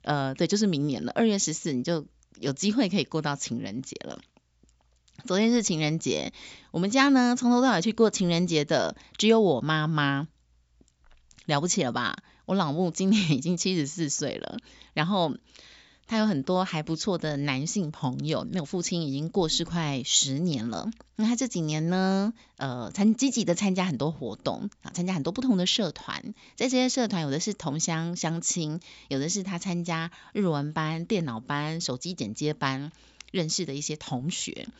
呃，对，就是明年了，二月十四你就有机会可以过到情人节了。昨天是情人节，我们家呢从头到尾去过情人节的只有我妈妈，了不起了吧？我老木今年已经七十四岁了，然后。他有很多还不错的男性朋友，那我父亲已经过世快十年了。那他这几年呢？呃，参积极的参加很多活动啊，参加很多不同的社团，在这些社团，有的是同乡相亲，有的是他参加日文班、电脑班、手机剪接班认识的一些同学